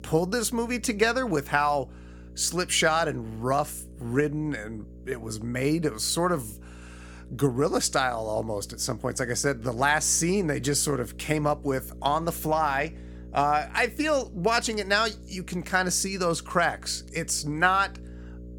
pulled this movie together with how slipshod and rough ridden and it was made it was sort of guerrilla style almost at some points like i said the last scene they just sort of came up with on the fly uh, i feel watching it now you can kind of see those cracks it's not